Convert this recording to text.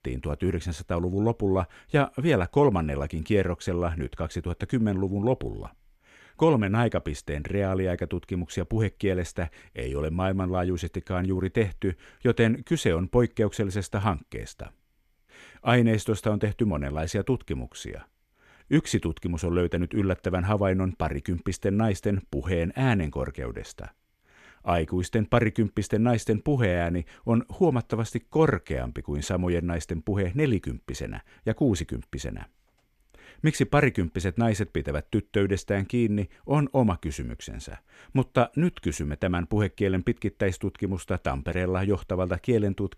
1900-luvun lopulla ja vielä kolmannellakin kierroksella nyt 2010-luvun lopulla. Kolmen aikapisteen reaaliaikatutkimuksia puhekielestä ei ole maailmanlaajuisestikaan juuri tehty, joten kyse on poikkeuksellisesta hankkeesta. Aineistosta on tehty monenlaisia tutkimuksia. Yksi tutkimus on löytänyt yllättävän havainnon parikymppisten naisten puheen äänenkorkeudesta. Aikuisten parikymppisten naisten puheääni on huomattavasti korkeampi kuin samojen naisten puhe nelikymppisenä ja kuusikymppisenä. Miksi parikymppiset naiset pitävät tyttöydestään kiinni on oma kysymyksensä. Mutta nyt kysymme tämän puhekielen pitkittäistutkimusta Tampereella johtavalta